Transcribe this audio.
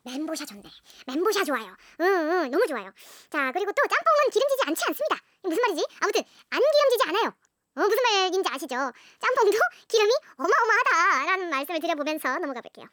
멘보샤 좋네, 멘보샤 좋아요, 응. 너무 좋아요. 자 그리고 또 짬뽕은 기름지지 않지 않습니다. 이게 무슨 말이지? 아무튼 안 기름지지 않아요. 어 무슨 말인지 아시죠? 짬뽕도 기름이 어마어마하다라는 말씀을 드려보면서 넘어가 볼게요.